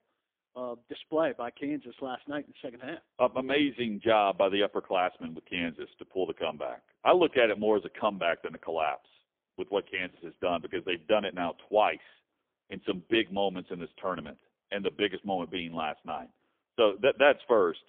uh, display by Kansas last night in the second half. Uh, amazing job by the upperclassmen with Kansas to pull the comeback. I look at it more as a comeback than a collapse with what Kansas has done because they've done it now twice in some big moments in this tournament. And the biggest moment being last night, so that that's first